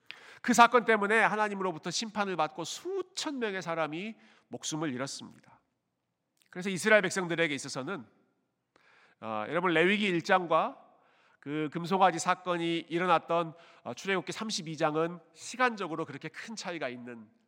그 사건 때문에 하나님으로부터 심판을 받고 수천 명의 사람이 목숨을 잃었습니다. 그래서 이스라엘 백성들에게 있어서는 여러분 레위기 1장과 그 금송아지 사건이 일어났던 출애굽기 32장은 시간적으로 그렇게 큰 차이가 있는